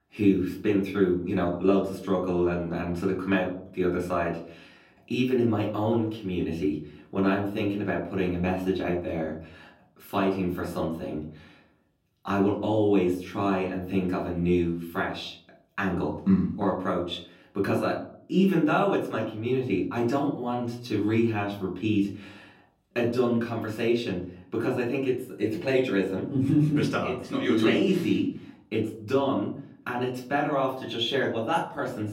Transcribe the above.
who's been through, you know, loads of struggle and, and sort of come out the other side, even in my own community, when I'm thinking about putting a message out there, fighting for something. I will always try and think of a new, fresh angle mm. or approach because, I, even though it's my community, I don't want to rehash, repeat a done conversation because I think it's it's plagiarism. start. It's, it's not your tweet. lazy. It's done, and it's better off to just share what that person